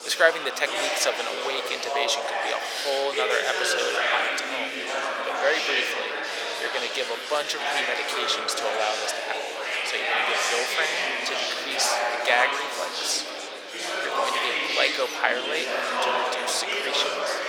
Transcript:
describing the techniques of an awake intubation could be a whole nother episode on its own but very briefly, you're going to give a bunch of premedications to allow this to happen. So you're going to give Zofran to decrease the gag reflex. You're going to give Glycopyrrolate to reduce secretions.